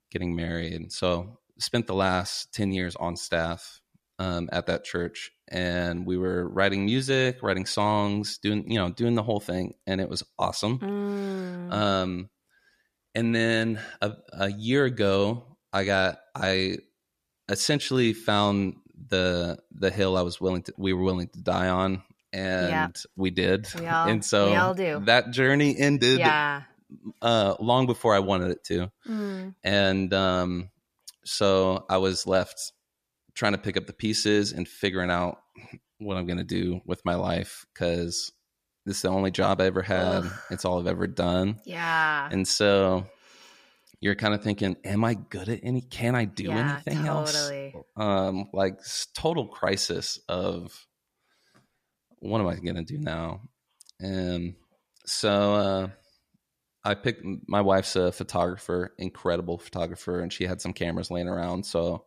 getting married and so spent the last 10 years on staff um, at that church and we were writing music, writing songs, doing you know, doing the whole thing and it was awesome. Mm. Um, and then a, a year ago, I got I essentially found the the hill I was willing to we were willing to die on and yep. we did. We all, and so we all do. that journey ended yeah. uh long before I wanted it to. Mm. And um, so I was left Trying to pick up the pieces and figuring out what I'm going to do with my life because this is the only job I ever had. Ugh. It's all I've ever done. Yeah. And so you're kind of thinking, am I good at any? Can I do yeah, anything totally. else? Totally. Um, like, total crisis of what am I going to do now? And so uh, I picked my wife's a photographer, incredible photographer, and she had some cameras laying around. So,